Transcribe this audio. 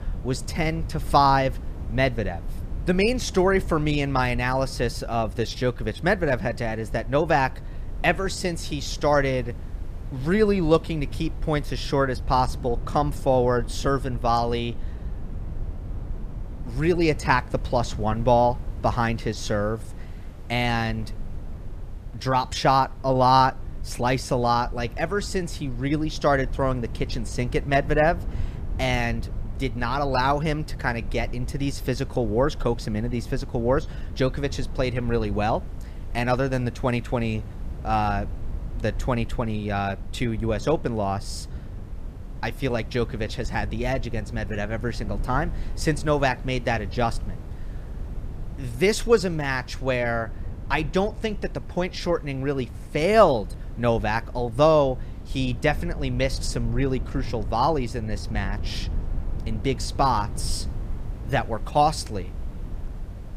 was 10 to 5, Medvedev. The main story for me in my analysis of this Djokovic Medvedev head to head is that Novak, ever since he started really looking to keep points as short as possible, come forward, serve and volley, really attack the plus one ball behind his serve and drop shot a lot, slice a lot. Like ever since he really started throwing the kitchen sink at Medvedev. And did not allow him to kind of get into these physical wars, coax him into these physical wars. Djokovic has played him really well. And other than the 2020, uh, the 2022 US Open loss, I feel like Djokovic has had the edge against Medvedev every single time since Novak made that adjustment. This was a match where. I don't think that the point shortening really failed Novak although he definitely missed some really crucial volleys in this match in big spots that were costly.